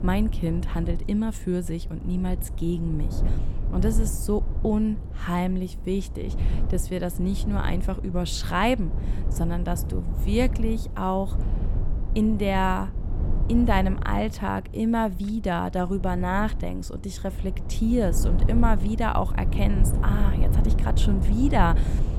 Mein Kind handelt immer für sich und niemals gegen mich. Und das ist so unheimlich wichtig, dass wir das nicht nur einfach überschreiben, sondern dass du wirklich auch in der in deinem Alltag immer wieder darüber nachdenkst und dich reflektierst und immer wieder auch erkennst, ah, jetzt hatte ich gerade schon wieder